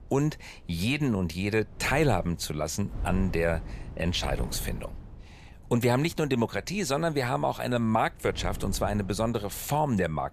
und jeden und jede teilhaben zu lassen an der Entscheidungsfindung. Und wir haben nicht nur Demokratie, sondern wir haben auch eine Marktwirtschaft, und zwar eine besondere Form der